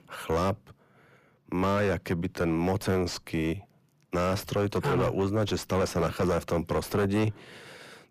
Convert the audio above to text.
chlap má ja keby ten mocenský nástroj, to treba uznať, že stále sa nachádza aj v tom prostredí.